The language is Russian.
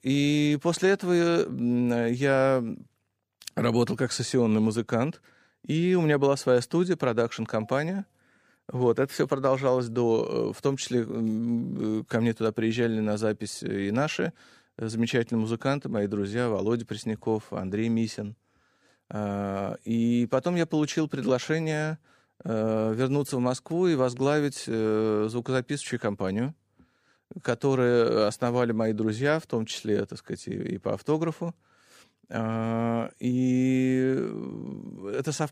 И после этого я работал как сессионный музыкант. И у меня была своя студия, продакшн компания вот. Это все продолжалось до... В том числе ко мне туда приезжали на запись и наши замечательные музыканты, мои друзья, Володя Пресняков, Андрей Мисин. И потом я получил предложение вернуться в Москву и возглавить звукозаписывающую компанию, которую основали мои друзья, в том числе, так сказать, и по автографу. И это